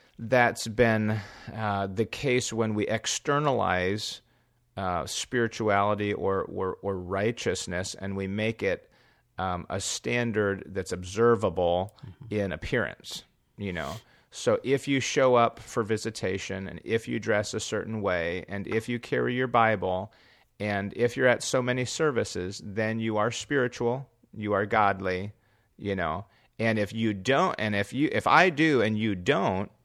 that's been uh, the case when we externalize uh, spirituality or, or or righteousness and we make it um, a standard that 's observable mm-hmm. in appearance, you know, so if you show up for visitation and if you dress a certain way and if you carry your Bible and if you 're at so many services, then you are spiritual, you are godly, you know, and if you don 't and if you if I do and you don 't